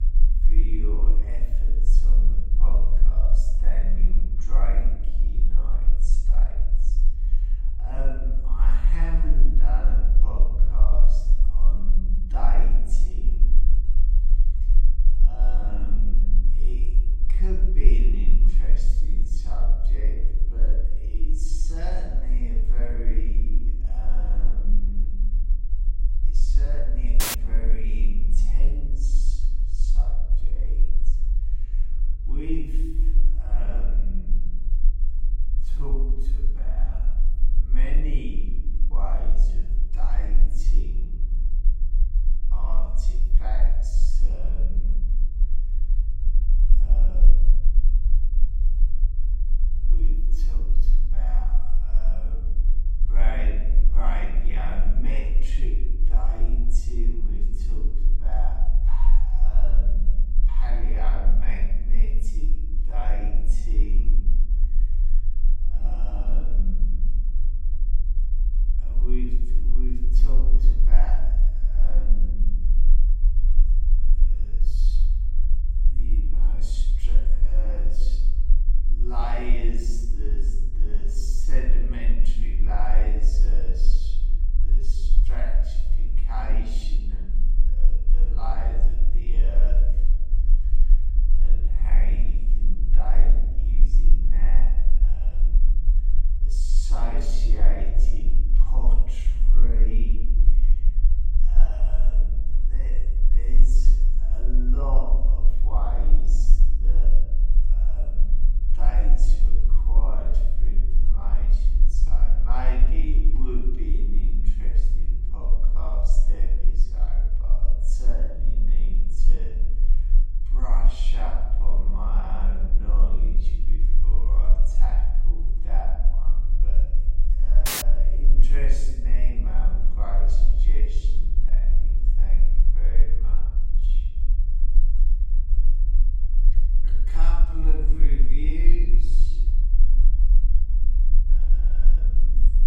For your efforts on the podcast, Daniel Drake United States. Um, I haven't done a podcast on dating. Um, it could be an interesting subject, but it's certainly a very, um, it's certainly a very intense subject. We've um, talked about many ways of dating artifacts, um, uh we've talked about uh, radi- radiometric dating. we've talked about um, paleomagnetic dating. Um, we've, we've talked about, um, uh, you know, str- uh, layers, the, the sedimentary layers, the stratification of, of the layers of the earth and how you can date using that um, associated pottery. Um, there's a lot of ways that um, dates are required for information. So maybe it would be an interesting podcast episode, but I'd certainly need to brush up on my own knowledge before I tackled that one. But uh, interesting email and great suggestion, Daniel. Thank you very much. A couple of reviews. Um,